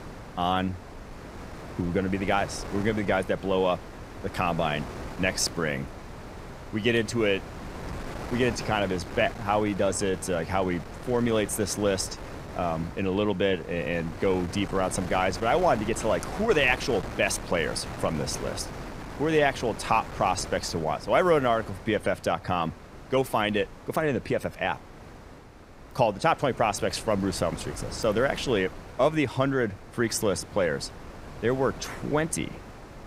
On who are gonna be the guys, who are gonna be the guys that blow up the combine next spring. We get into it, we get into kind of his bet, how he does it, like how he formulates this list um, in a little bit and, and go deep around some guys. But I wanted to get to like who are the actual best players from this list? Who are the actual top prospects to want? So I wrote an article for PFF.com. Go find it, go find it in the PFF app called The Top 20 Prospects from Bruce Helm Streaks List. So they're actually, of the 100 freaks list players there were 20